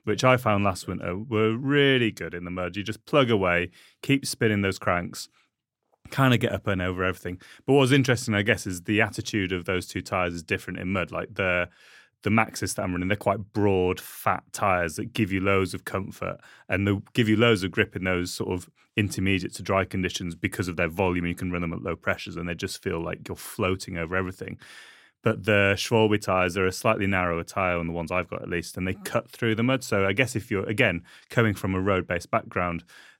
which I found last winter were really good in the mud. You just plug away, keep spinning those cranks, kind of get up and over everything. But what was interesting, I guess, is the attitude of those two tires is different in mud. Like the, the Maxis that I'm running, they're quite broad, fat tires that give you loads of comfort and they give you loads of grip in those sort of intermediate to dry conditions because of their volume. You can run them at low pressures and they just feel like you're floating over everything. But the Schwalbe tires are a slightly narrower tire than the ones I've got, at least, and they cut through the mud. So I guess if you're again coming from a road-based background,